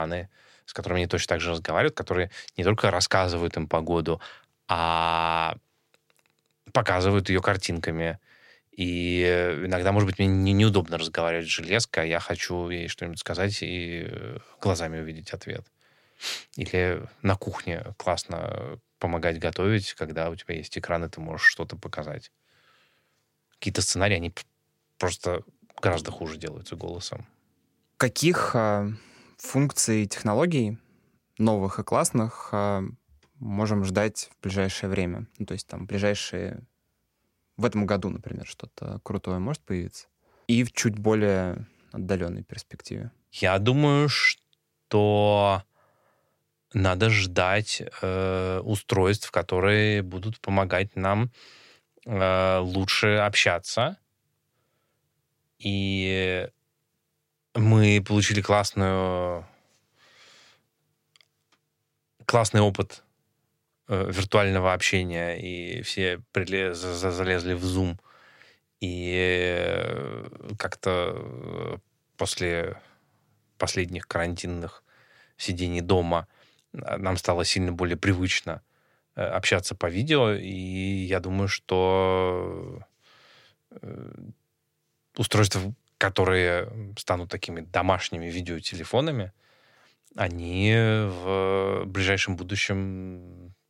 с которыми они точно так же разговаривают, которые не только рассказывают им погоду, а показывают ее картинками. И иногда, может быть, мне неудобно разговаривать с железкой, а я хочу ей что-нибудь сказать и глазами увидеть ответ. Или на кухне классно помогать готовить, когда у тебя есть экран, и ты можешь что-то показать. Какие-то сценарии, они просто гораздо хуже делаются голосом. Каких функций и технологий новых и классных можем ждать в ближайшее время? Ну, то есть там ближайшие... В этом году, например, что-то крутое может появиться и в чуть более отдаленной перспективе. Я думаю, что надо ждать э, устройств, которые будут помогать нам э, лучше общаться, и мы получили классную классный опыт виртуального общения, и все залезли в Zoom. И как-то после последних карантинных сидений дома нам стало сильно более привычно общаться по видео. И я думаю, что устройства, которые станут такими домашними видеотелефонами, они в ближайшем будущем